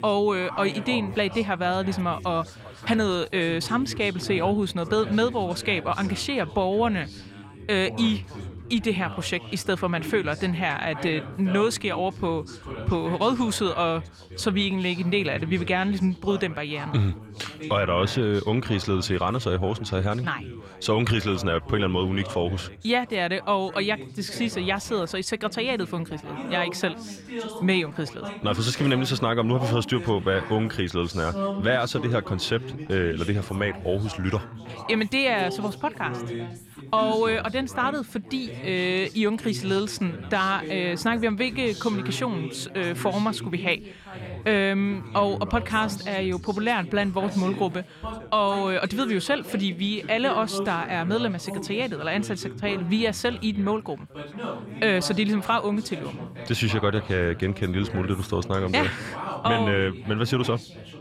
og, øh, og ideen bag det har været ligesom at, at have noget øh, sammenskabelse samskabelse i Aarhus, noget bedre medborgerskab og engagere borgerne øh, i, i, det her projekt, i stedet for at man føler, den her, at øh, noget sker over på, på rådhuset, og så er vi egentlig ikke en del af det. Vi vil gerne ligesom bryde den barriere. Ned. Mm-hmm. Og er der også ungkrisledelse i Randers og i Horsens og i Herning? Nej. Så ungkrisledelsen er på en eller anden måde unikt for Aarhus. Ja, det er det. Og, og jeg det skal siges, at jeg sidder så i sekretariatet for ungkrisledelsen. Jeg er ikke selv med i ungkrisledelsen. Nej, for så skal vi nemlig så snakke om nu har vi fået styr på hvad ungkrisledelsen er. Hvad er så det her koncept eller det her format Aarhus lytter? Jamen det er så vores podcast. Og, og den startede fordi øh, i ungkrisledelsen der øh, snakker vi om hvilke kommunikationsformer øh, skulle vi have. Øhm, og, og podcast er jo populært blandt vores målgruppe, og, og det ved vi jo selv, fordi vi alle os, der er medlem af sekretariatet, eller ansat i sekretariatet, vi er selv i den målgruppe. Øh, så det er ligesom fra unge til unge. Det synes jeg godt, jeg kan genkende en lille smule, det du står og snakker om ja, der. Og, men, øh, men hvad siger du så?